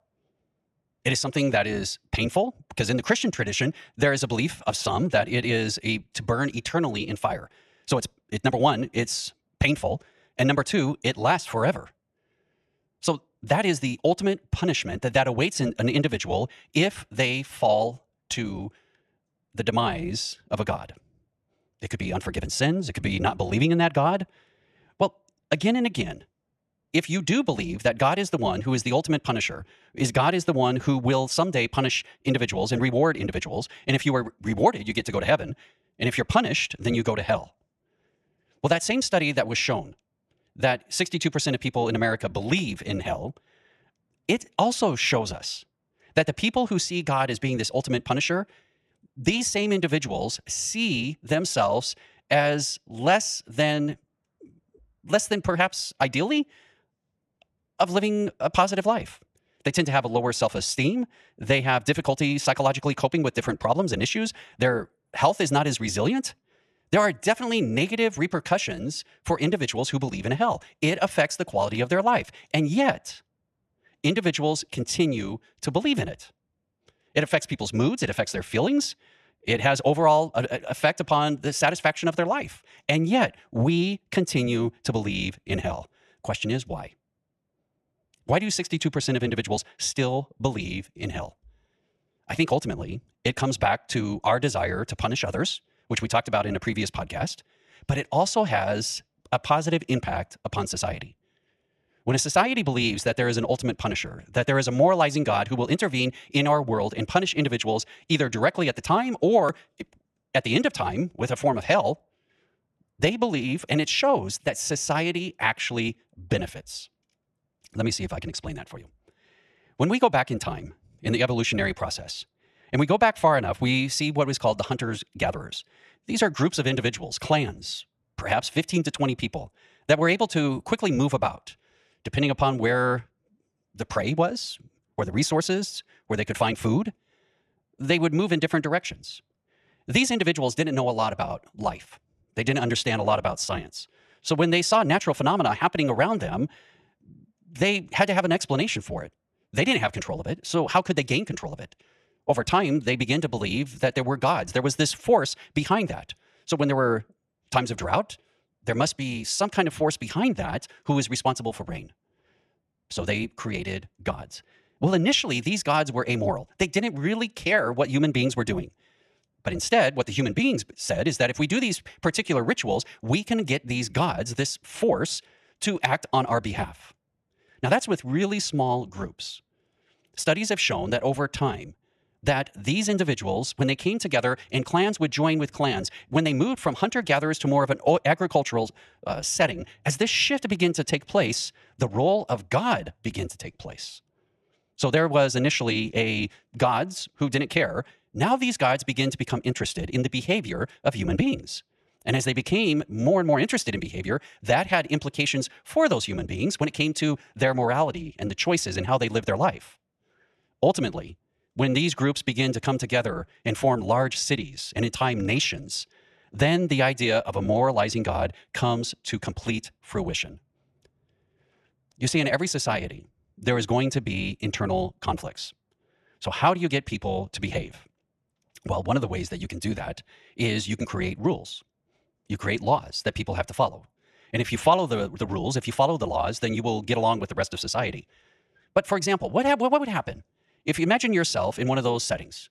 It is something that is painful because in the christian tradition there is a belief of some that it is a, to burn eternally in fire so it's it, number one it's painful and number two it lasts forever so that is the ultimate punishment that, that awaits in an individual if they fall to the demise of a god it could be unforgiven sins it could be not believing in that god well again and again if you do believe that god is the one who is the ultimate punisher is god is the one who will someday punish individuals and reward individuals and if you are rewarded you get to go to heaven and if you're punished then you go to hell well that same study that was shown that 62% of people in America believe in hell it also shows us that the people who see god as being this ultimate punisher these same individuals see themselves as less than less than perhaps ideally of living a positive life They tend to have a lower self esteem. They have difficulty psychologically coping with different problems and issues. Their health is not as resilient. There are definitely negative repercussions for individuals who believe in hell. It affects the quality of their life. And yet, individuals continue to believe in it. It affects people's moods, it affects their feelings it has overall a, a effect upon the satisfaction of their life. and yet, we continue to believe in hell. question is, why? why do 62% of individuals still believe in hell? i think ultimately it comes back to our desire to punish others, which we talked about in a previous podcast. but it also has, a positive impact upon society. When a society believes that there is an ultimate punisher, that there is a moralizing God who will intervene in our world and punish individuals either directly at the time or at the end of time with a form of hell, they believe and it shows that society actually benefits. Let me see if I can explain that for you. When we go back in time in the evolutionary process and we go back far enough, we see what was called the hunters gatherers. These are groups of individuals, clans, perhaps 15 to 20 people that were able to quickly move about depending upon where the prey was or the resources, where they could find food. They would move in different directions. These individuals didn't know a lot about life. They didn't understand a lot about science. So, when they saw natural phenomena happening around them, they had to have an explanation for it. They didn't have control of it, so how could they gain control of it? Over time, they began to believe that there were gods, there was this force behind that. So, when there were times of drought, there must be some kind of force behind that who is responsible for rain. So they created gods. Well, initially, these gods were amoral. They didn't really care what human beings were doing. But instead, what the human beings said is that if we do these particular rituals, we can get these gods, this force, to act on our behalf now that's with really small groups studies have shown that over time that these individuals when they came together and clans would join with clans when they moved from hunter-gatherers to more of an agricultural uh, setting as this shift began to take place the role of god began to take place so there was initially a Gods who didn't care, now these gods begin to become interested in the behavior of human beings. And as they became more and more interested in behavior, that had implications for those human beings when it came to their morality and the choices and how they lived their life. Ultimately, when these groups begin to come together and form large cities and, in time, nations, then the idea of a moralizing God comes to complete fruition. You see, in every society, there is going to be internal conflicts. So, how do you get people to behave? Well, one of the ways that you can do that is you can create rules, you create laws that people have to follow. And if you follow the, the rules, if you follow the laws, then you will get along with the rest of society. But for example, what, hap- what would happen if you imagine yourself in one of those settings